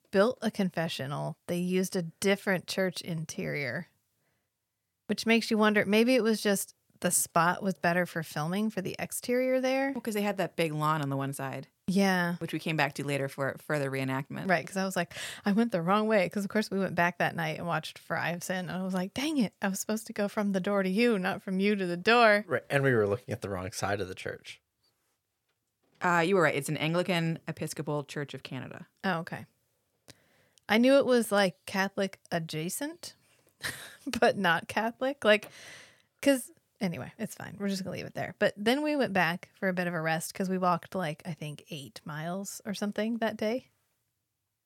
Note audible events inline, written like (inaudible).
built a confessional, they used a different church interior. Which makes you wonder, maybe it was just the spot was better for filming for the exterior there. because well, they had that big lawn on the one side. Yeah. Which we came back to later for further reenactment. Right. Because I was like, I went the wrong way. Because, of course, we went back that night and watched For Sin, And I was like, dang it. I was supposed to go from the door to you, not from you to the door. Right. And we were looking at the wrong side of the church. Uh, you were right. It's an Anglican Episcopal Church of Canada. Oh, okay. I knew it was like Catholic adjacent, (laughs) but not Catholic. Like, because. Anyway, it's fine. We're just going to leave it there. But then we went back for a bit of a rest because we walked like, I think, eight miles or something that day.